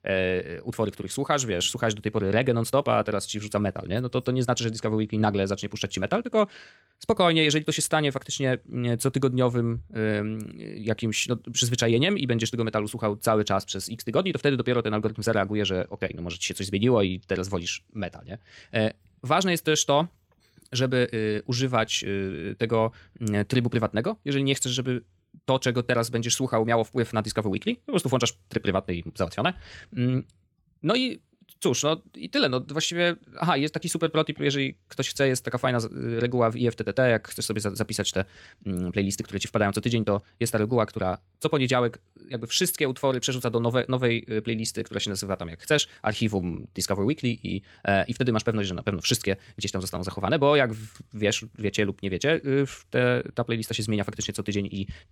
E, utwory, których słuchasz, wiesz, słuchałeś do tej pory reggae non-stop, a teraz ci wrzuca metal, nie? No to, to nie znaczy, że Discovery Wiki nagle zacznie puszczać ci metal, tylko spokojnie, jeżeli to się stanie faktycznie nie, cotygodniowym y, jakimś no, przyzwyczajeniem i będziesz tego metalu słuchał cały czas przez x tygodni, to wtedy dopiero ten algorytm zareaguje, że okej, okay, no może ci się coś zmieniło i teraz wolisz metal, nie? E, Ważne jest też to, żeby używać tego trybu prywatnego. Jeżeli nie chcesz, żeby to, czego teraz będziesz słuchał, miało wpływ na Discovery Weekly, po prostu włączasz tryb prywatny i załatwione. No i cóż, no i tyle. No właściwie, aha, jest taki super protip, jeżeli Ktoś chce, jest taka fajna reguła w IFTTT, jak chcesz sobie za- zapisać te mm, playlisty, które ci wpadają co tydzień. To jest ta reguła, która co poniedziałek jakby wszystkie utwory przerzuca do nowe- nowej y, playlisty, która się nazywa tam, jak chcesz, archiwum Discover Weekly i, y, y, i wtedy masz pewność, że na pewno wszystkie gdzieś tam zostaną zachowane, bo jak w- wiesz, wiecie lub nie wiecie. Y, te, ta playlista się zmienia faktycznie co tydzień i